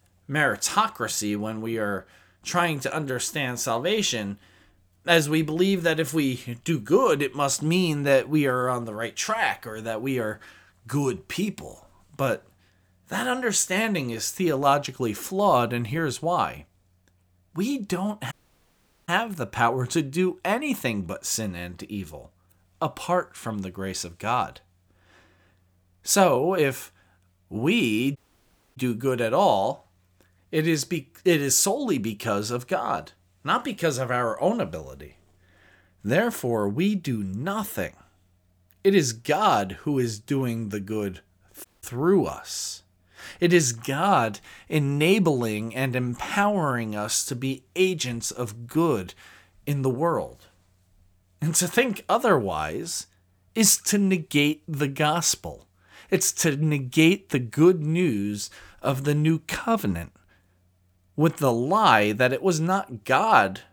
meritocracy when we are trying to understand salvation. As we believe that if we do good, it must mean that we are on the right track or that we are good people. But that understanding is theologically flawed, and here's why. We don't have the power to do anything but sin and evil, apart from the grace of God. So if we do good at all, it is, be- it is solely because of God, not because of our own ability. Therefore, we do nothing. It is God who is doing the good through us. It is God enabling and empowering us to be agents of good in the world. And to think otherwise is to negate the gospel, it's to negate the good news of the new covenant with the lie that it was not God